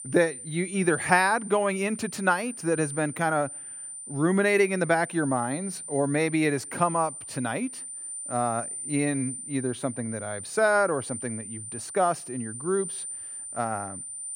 that you either had going into tonight that has been kind of ruminating in the back of your minds, or maybe it has come up tonight? Uh, in either something that I've said or something that you've discussed in your groups. Uh,